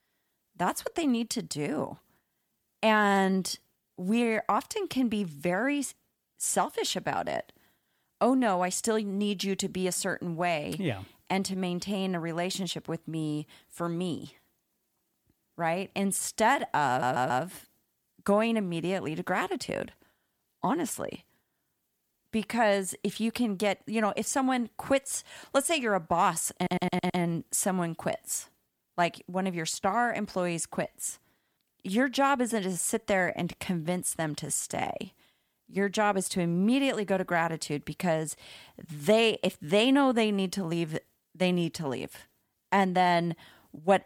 that's what they need to do. And we often can be very selfish about it. Oh no, I still need you to be a certain way yeah. and to maintain a relationship with me for me, right? Instead of going immediately to gratitude, honestly because if you can get you know if someone quits let's say you're a boss and someone quits like one of your star employees quits your job isn't to sit there and convince them to stay your job is to immediately go to gratitude because they if they know they need to leave they need to leave and then what